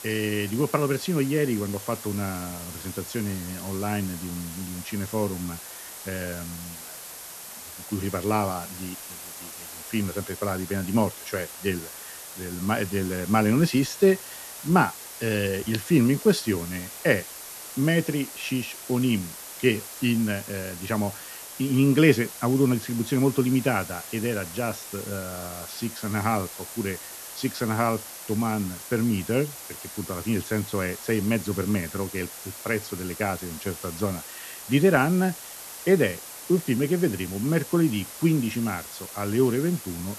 Di cui ho parlato persino ieri, quando ho fatto una, una presentazione online di un, di un cineforum ehm, in cui si parlava di, di, di, di un film, sempre parlava di pena di morte, cioè del, del, del male non esiste, ma eh, il film in questione è Metri Shish Onim, che in, eh, diciamo, in inglese ha avuto una distribuzione molto limitata ed era just uh, six and a half, oppure six and a half toman per meter, perché appunto alla fine il senso è sei e mezzo per metro, che è il prezzo delle case in una certa zona di Teheran. Ed è un film che vedremo mercoledì 15 marzo alle ore 21